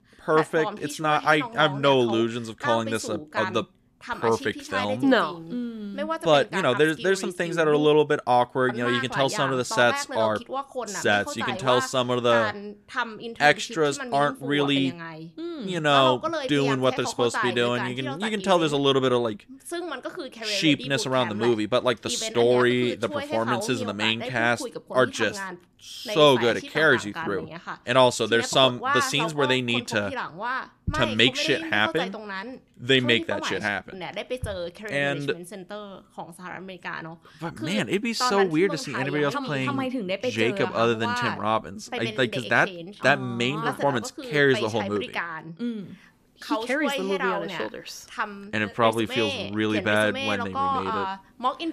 perfect. It's not. I, I have no illusions of calling this a, a the perfect film. No. But you know, there's there's some things that are a little bit awkward. You know, you can tell some of the sets are sets. You can tell some of the extras aren't really you know doing what they're supposed to be doing you can you can tell there's a little bit of like cheapness around the movie but like the story the performances and the main cast are just so good it carries you through and also there's some the scenes where they need to to make shit happen they make that shit happen and but man it'd be so weird to see anybody else playing Jacob other than Tim Robbins I, like cuz that that main performance carries the whole movie he carries the movie on his shoulders. And it probably feels really bad when they remade it.